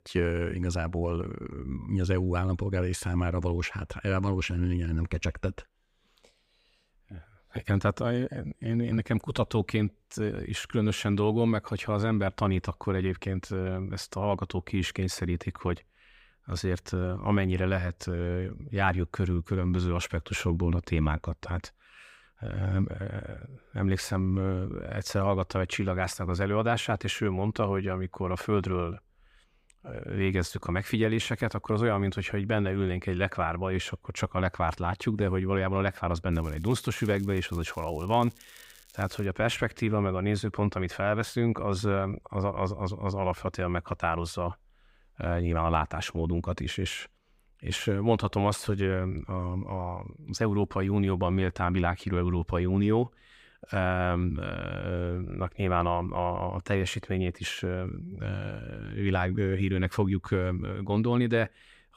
igazából az EU állampolgári számára valós hátra? valósan nem, nem kecsegtet. Igen, tehát a, én, én, nekem kutatóként is különösen dolgom, meg hogyha az ember tanít, akkor egyébként ezt a hallgatók ki is kényszerítik, hogy azért amennyire lehet, járjuk körül különböző aspektusokból a témákat. Tehát emlékszem, egyszer hallgatta egy csillagásznak az előadását, és ő mondta, hogy amikor a Földről végeztük a megfigyeléseket, akkor az olyan, mintha benne ülnénk egy lekvárba, és akkor csak a lekvárt látjuk, de hogy valójában a lekvár az benne van egy dunsztos üvegbe, és az is valahol van. Tehát, hogy a perspektíva, meg a nézőpont, amit felveszünk, az, az, az, az, az alapvetően meghatározza nyilván a látásmódunkat is, és és mondhatom azt, hogy az Európai Unióban méltán világhírű Európai Unió, nyilván a, teljesítményét is világhírőnek fogjuk gondolni, de